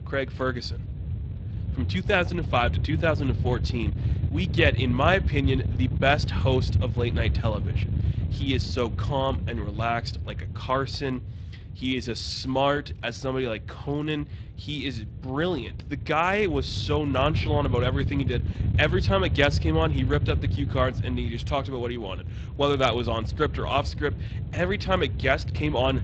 Craig Ferguson. From 2005 to 2014, we get, in my opinion, the best host of late night television. He is so calm and relaxed, like a Carson. He is as smart as somebody like Conan. He is brilliant. The guy was so nonchalant about everything he did. Every time a guest came on, he ripped up the cue cards and he just talked about what he wanted, whether that was on script or off script. Every time a guest came on